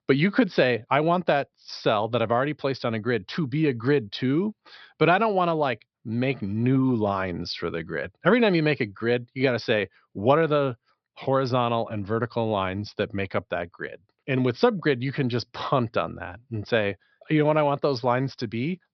but you could say, I want that cell that I've already placed on a grid to be a grid too, but I don't want to like Make new lines for the grid. Every time you make a grid, you got to say, what are the horizontal and vertical lines that make up that grid? And with subgrid, you can just punt on that and say, you know what I want those lines to be?